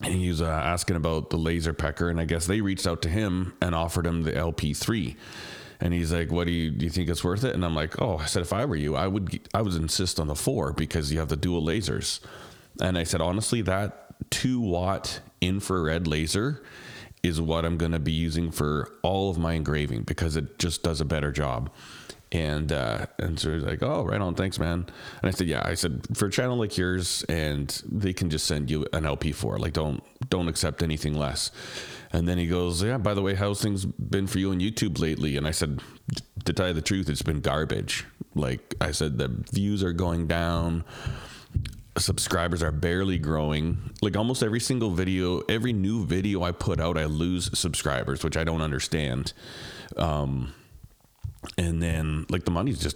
he was uh, asking about the laser pecker. And I guess they reached out to him and offered him the LP three. And he's like, what do you, do you think it's worth it? And I'm like, Oh, I said, if I were you, I would, I would insist on the four because you have the dual lasers. And I said, honestly, that two watt infrared laser is what I'm gonna be using for all of my engraving because it just does a better job, and uh, and so he's like, oh, right on, thanks, man. And I said, yeah, I said for a channel like yours, and they can just send you an LP4. Like, don't don't accept anything less. And then he goes, yeah. By the way, how's things been for you on YouTube lately? And I said, to tell you the truth, it's been garbage. Like I said, the views are going down subscribers are barely growing. Like almost every single video, every new video I put out, I lose subscribers, which I don't understand. Um and then like the money's